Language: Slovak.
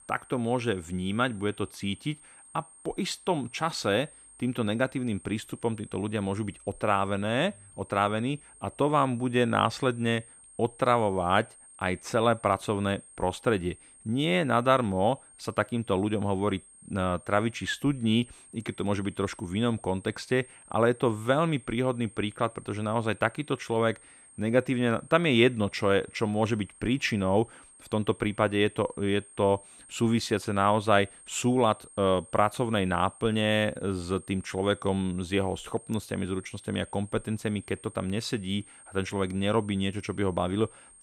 tak to môže vnímať, bude to cítiť a po istom čase týmto negatívnym prístupom títo ľudia môžu byť otrávené, otrávení a to vám bude následne otravovať aj celé pracovné prostredie. Nie je nadarmo sa takýmto ľuďom hovorí na traviči studní, i keď to môže byť trošku v inom kontexte, ale je to veľmi príhodný príklad, pretože naozaj takýto človek negatívne, tam je jedno, čo, je, čo môže byť príčinou, v tomto prípade je to, to súvisiace naozaj súlad e, pracovnej náplne s tým človekom, s jeho schopnosťami, zručnosťami a kompetenciami, keď to tam nesedí a ten človek nerobí niečo, čo by ho bavilo,